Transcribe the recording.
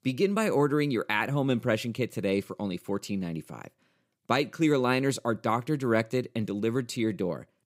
begin by ordering your at-home impression kit today for only $14.95 bite clear aligners are doctor directed and delivered to your door